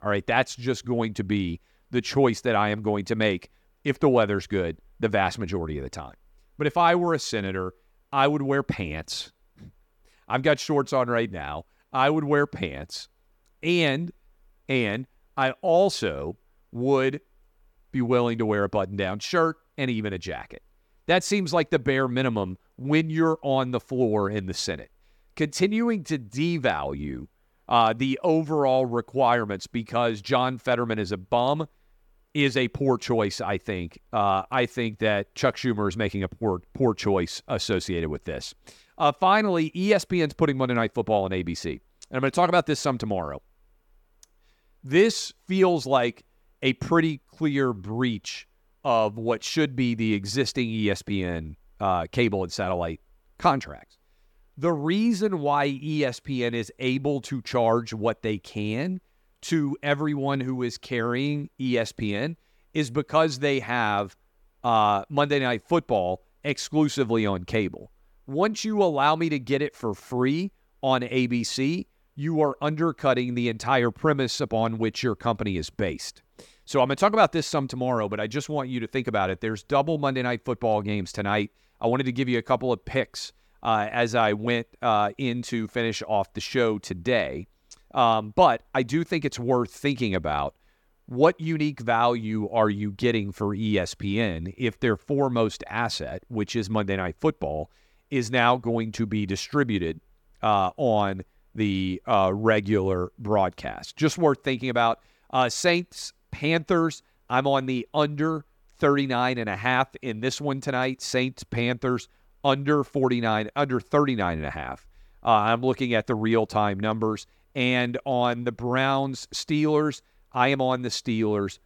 All right. That's just going to be the choice that I am going to make if the weather's good the vast majority of the time. But if I were a senator, I would wear pants. I've got shorts on right now. I would wear pants. And. And I also would be willing to wear a button down shirt and even a jacket. That seems like the bare minimum when you're on the floor in the Senate. Continuing to devalue uh, the overall requirements because John Fetterman is a bum is a poor choice, I think. Uh, I think that Chuck Schumer is making a poor, poor choice associated with this. Uh, finally, ESPN's putting Monday Night Football on ABC. And I'm going to talk about this some tomorrow. This feels like a pretty clear breach of what should be the existing ESPN uh, cable and satellite contracts. The reason why ESPN is able to charge what they can to everyone who is carrying ESPN is because they have uh, Monday Night Football exclusively on cable. Once you allow me to get it for free on ABC, you are undercutting the entire premise upon which your company is based. So, I'm going to talk about this some tomorrow, but I just want you to think about it. There's double Monday Night Football games tonight. I wanted to give you a couple of picks uh, as I went uh, in to finish off the show today. Um, but I do think it's worth thinking about what unique value are you getting for ESPN if their foremost asset, which is Monday Night Football, is now going to be distributed uh, on the uh, regular broadcast just worth thinking about uh, saints panthers i'm on the under 39 and a half in this one tonight saints panthers under 49 under 39 and a half uh, i'm looking at the real time numbers and on the browns steelers i am on the steelers